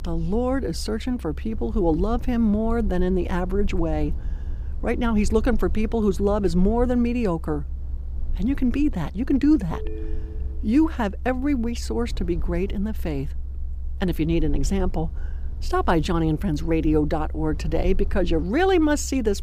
the Lord is searching for people who will love Him more than in the average way. Right now, He's looking for people whose love is more than mediocre, and you can be that. You can do that. You have every resource to be great in the faith. And if you need an example, stop by johnnyandfriendsradio.org dot org today because you really must see this